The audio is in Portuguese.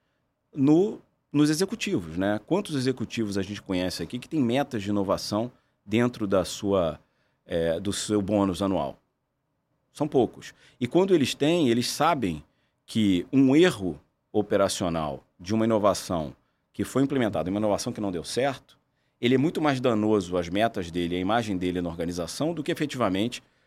No, nos executivos, né? Quantos executivos a gente conhece aqui que tem metas de inovação dentro da sua é, do seu bônus anual? São poucos. E quando eles têm, eles sabem que um erro operacional de uma inovação que foi implementada, uma inovação que não deu certo, ele é muito mais danoso às metas dele, à imagem dele na organização, do que efetivamente